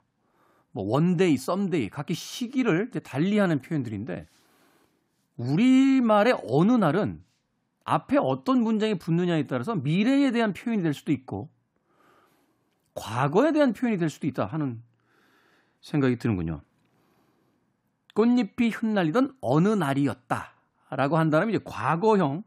뭐 원데이 썸데이 각기 시기를 달리하는 표현들인데, 우리말의 어느 날은 앞에 어떤 문장이 붙느냐에 따라서 미래에 대한 표현이 될 수도 있고, 과거에 대한 표현이 될 수도 있다 하는 생각이 드는군요. 꽃잎이 흩날리던 어느 날이었다. 라고 한다면, 이제 과거형,